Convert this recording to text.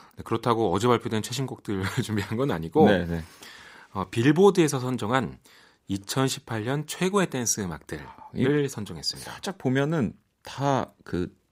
아, 네. 그렇다고 어제 발표된 최신곡들을 준비한 건 아니고 네, 네. 어, 빌보드에서 선정한 2018년 최고의 댄스 음악들을 아, 선정했습니다. 살짝 보면은 다그